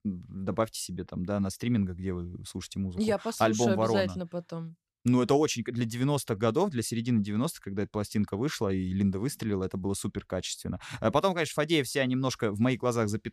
добавьте себе там, да, на стриминга, где вы слушаете музыку. Я послушаю Альбом обязательно потом. Ну, это очень для 90-х годов, для середины 90-х, когда эта пластинка вышла и Линда выстрелила, это было супер качественно. А потом, конечно, Фадеев себя немножко в моих глазах